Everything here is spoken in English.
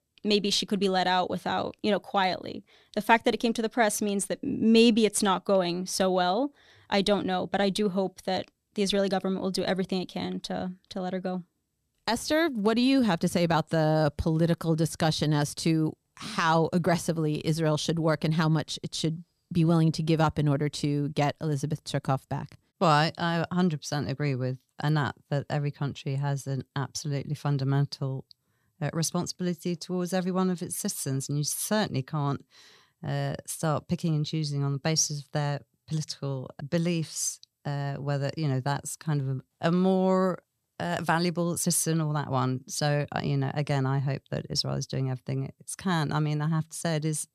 maybe she could be let out without you know quietly the fact that it came to the press means that maybe it's not going so well i don't know but i do hope that the israeli government will do everything it can to to let her go esther what do you have to say about the political discussion as to how aggressively Israel should work and how much it should be willing to give up in order to get Elizabeth Chuckov back. Well, I, I 100% agree with Anat that every country has an absolutely fundamental uh, responsibility towards every one of its citizens and you certainly can't uh, start picking and choosing on the basis of their political beliefs uh, whether, you know, that's kind of a, a more uh, valuable citizen, all that one. So, uh, you know, again, I hope that Israel is doing everything it can. I mean, I have to say, it is